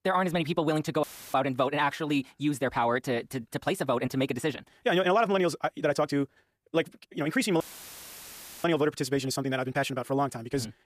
there aren't as many people willing to go out and vote and actually use their power to to to place a vote and to make a decision. Yeah, you know, and a lot of millennials I, that I talk to. Like, you know, increasing millennial voter participation is something that I've been passionate about for a long time because mm-hmm.